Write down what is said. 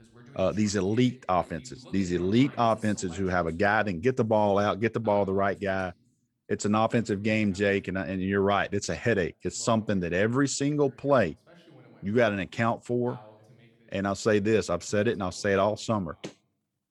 uh, these elite offenses. These elite offenses who have a guy that can get the ball out, get the ball the right guy. It's an offensive game, Jake, and, and you're right. It's a headache. It's something that every single play you got an account for. And I'll say this. I've said it, and I'll say it all summer.